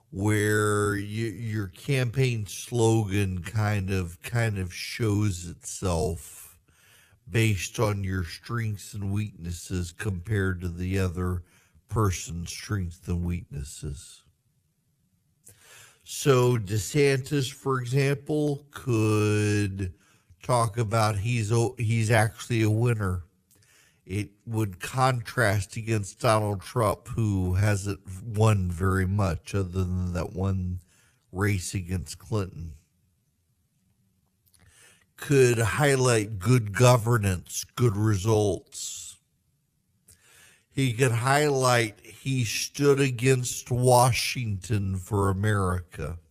where y- your campaign slogan kind of kind of shows itself based on your strengths and weaknesses compared to the other person's strengths and weaknesses so desantis for example could talk about he's, he's actually a winner it would contrast against donald trump who hasn't won very much other than that one race against clinton could highlight good governance good results he could highlight he stood against washington for america